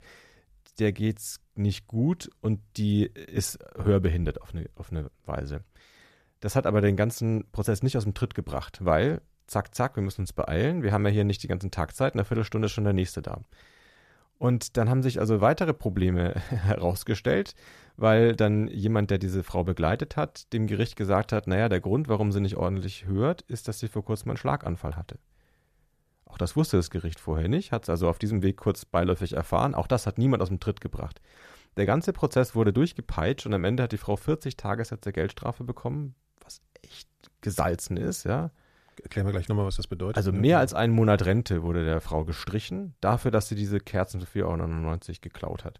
der geht's nicht gut und die ist hörbehindert auf eine auf eine Weise. Das hat aber den ganzen Prozess nicht aus dem Tritt gebracht, weil zack zack, wir müssen uns beeilen. Wir haben ja hier nicht die ganzen Tagzeiten. Eine Viertelstunde ist schon der nächste da. Und dann haben sich also weitere Probleme herausgestellt, weil dann jemand, der diese Frau begleitet hat, dem Gericht gesagt hat, naja, der Grund, warum sie nicht ordentlich hört, ist, dass sie vor kurzem einen Schlaganfall hatte. Auch das wusste das Gericht vorher nicht, hat es also auf diesem Weg kurz beiläufig erfahren. Auch das hat niemand aus dem Tritt gebracht. Der ganze Prozess wurde durchgepeitscht und am Ende hat die Frau 40 der Geldstrafe bekommen, was echt gesalzen ist, ja. Erklären wir gleich nochmal, was das bedeutet. Also mehr okay. als einen Monat Rente wurde der Frau gestrichen, dafür, dass sie diese Kerzen zu 4,99 Euro geklaut hat.